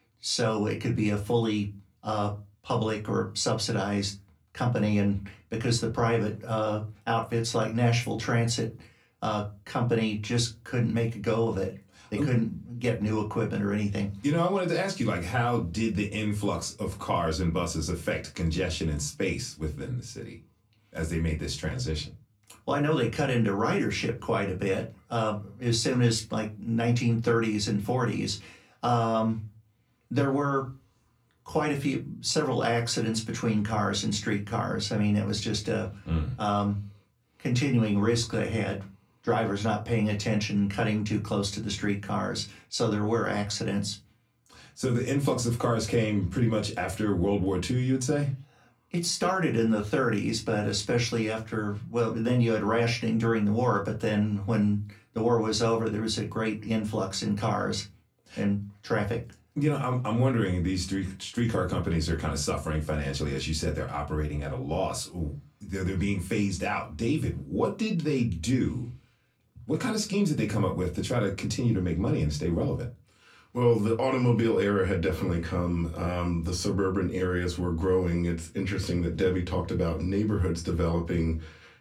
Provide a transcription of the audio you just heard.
so it could be a fully uh, public or subsidized company and because the private uh, outfits like nashville transit uh, company just couldn't make a go of it they couldn't get new equipment or anything you know i wanted to ask you like how did the influx of cars and buses affect congestion and space within the city as they made this transition well i know they cut into ridership quite a bit uh, as soon as like 1930s and 40s um, there were quite a few several accidents between cars and streetcars i mean that was just a mm. um, continuing risk they had drivers not paying attention cutting too close to the streetcars so there were accidents so the influx of cars came pretty much after world war ii you would say it started in the 30s but especially after well then you had rationing during the war but then when the war was over there was a great influx in cars and traffic you know, I'm, I'm wondering, these streetcar companies are kind of suffering financially. As you said, they're operating at a loss. They're, they're being phased out. David, what did they do? What kind of schemes did they come up with to try to continue to make money and stay relevant? Well, the automobile era had definitely come. Um, the suburban areas were growing. It's interesting that Debbie talked about neighborhoods developing.